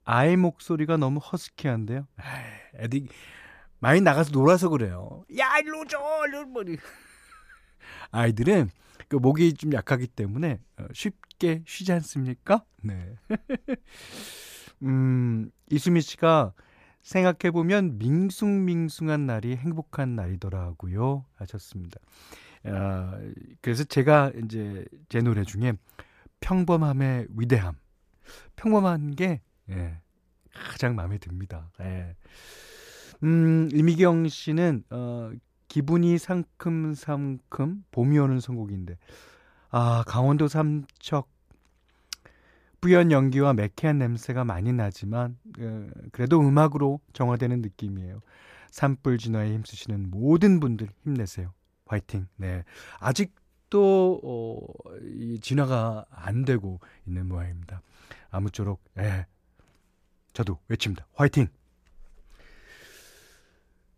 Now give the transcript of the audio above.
아이 목소리가 너무 허스키한데요. 에디 많이 나가서 놀아서 그래요. 야, 이저조이 뭐니. 아이들은 그 목이 좀 약하기 때문에 쉽게 쉬지 않습니까? 네. 음 이수민 씨가 생각해 보면 밍숭밍숭한 날이 행복한 날이더라고요. 하셨습니다. 아, 어, 그래서 제가 이제 제 노래 중에 평범함의 위대함, 평범한 게 네, 가장 마음에 듭니다. 네. 음 이미경 씨는 어. 기분이 상큼상큼 봄이 오는 선곡인데 아~ 강원도 삼척 뿌연 연기와 매캐한 냄새가 많이 나지만 그~ 그래도 음악으로 정화되는 느낌이에요 산불 진화에 힘쓰시는 모든 분들 힘내세요 화이팅 네 아직도 어, 이~ 진화가 안 되고 있는 모양입니다 아무쪼록 예 저도 외칩니다 화이팅.